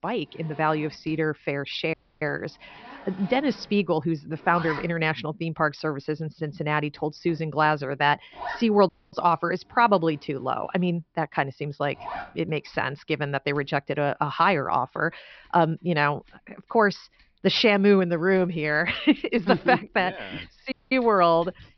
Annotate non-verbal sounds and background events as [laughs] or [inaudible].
in the value of Cedar Fair shares. Dennis Spiegel, who's the founder of International Theme Park Services in Cincinnati, told Susan Glazer that SeaWorld's offer is probably too low. I mean, that kind of seems like it makes sense given that they rejected a, a higher offer. Um, you know, of course. The shamu in the room here [laughs] is the [laughs] fact that yeah. SeaWorld